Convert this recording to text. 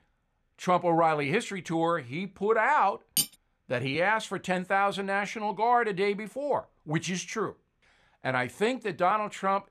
Trump O'Reilly history tour, he put out that he asked for 10,000 National Guard a day before, which is true. And I think that Donald Trump